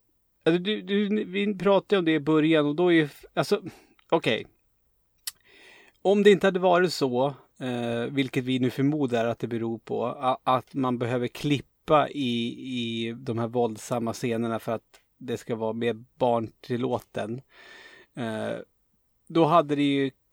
Du, du, vi pratade om det i början och då är ju. Alltså okej. Okay. Om det inte hade varit så. Vilket vi nu förmodar att det beror på. Att man behöver klippa. I, i de här våldsamma scenerna för att det ska vara med barn till låten. Då hade det ju